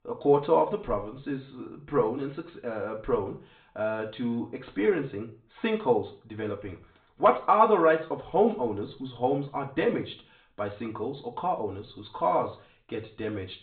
a quarter of the province is prone and uh, prone uh, to experiencing sinkholes developing what are the rights of homeowners whose homes are damaged by sinkholes, or car owners whose cars get damaged